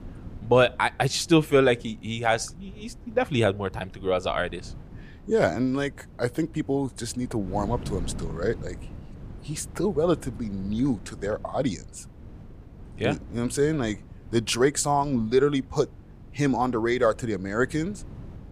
But I, I still feel like he, he has. He, he definitely has more time to grow as an artist. Yeah. And like, I think people just need to warm up to him still, right? Like, He's still relatively new to their audience. Yeah, you know what I'm saying. Like the Drake song literally put him on the radar to the Americans.